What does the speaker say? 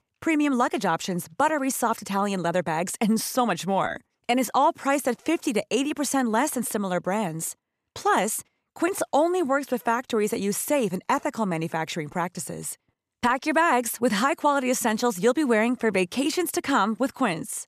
Premium luggage options, buttery soft Italian leather bags, and so much more—and is all priced at 50 to 80 percent less than similar brands. Plus, Quince only works with factories that use safe and ethical manufacturing practices. Pack your bags with high-quality essentials you'll be wearing for vacations to come with Quince.